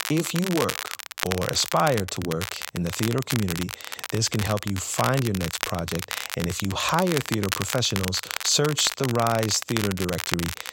If you work or aspire to work in the theater community, this can help you find your next project. And if you hire theater professionals, search the Rise Theater directory